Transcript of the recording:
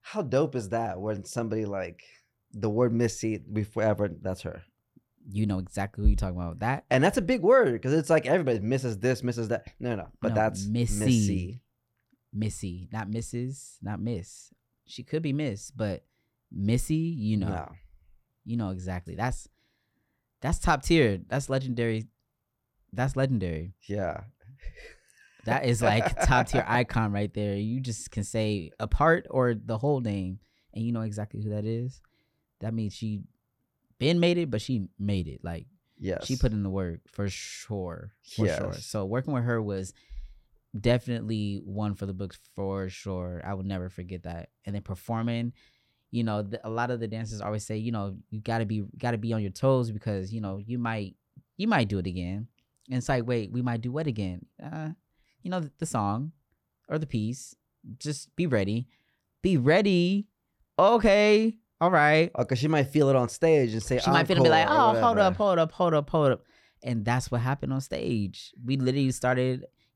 How dope is that when somebody like the word missy before ever that's her? You know exactly who you're talking about. With that, and that's a big word because it's like everybody misses this, misses that. No, no, no but no, that's Missy. Missy, Missy, not Mrs. not Miss. She could be Miss, but Missy, you know, no. you know exactly. That's that's top tier. That's legendary. That's legendary. Yeah, that is like top tier icon right there. You just can say a part or the whole name, and you know exactly who that is. That means she. Ben made it, but she made it. Like, yes. she put in the work for sure. For yes. sure. So working with her was definitely one for the books for sure. I will never forget that. And then performing, you know, the, a lot of the dancers always say, you know, you gotta be gotta be on your toes because, you know, you might you might do it again. And it's like, wait, we might do what again? Uh, you know, the, the song or the piece. Just be ready. Be ready. Okay. All right, because oh, she might feel it on stage and say she I'm might feel it be like, "Oh, hold up, hold up, hold up, hold up," and that's what happened on stage. We literally started,